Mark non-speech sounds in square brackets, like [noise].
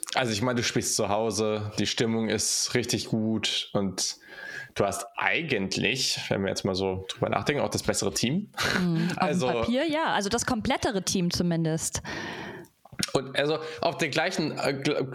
Also, ich meine, du spielst zu Hause, die Stimmung ist richtig gut und Du hast eigentlich, wenn wir jetzt mal so drüber nachdenken, auch das bessere Team. Mhm, auf [laughs] also, dem Papier, ja. Also das komplettere Team zumindest. Und also auf der gleichen äh,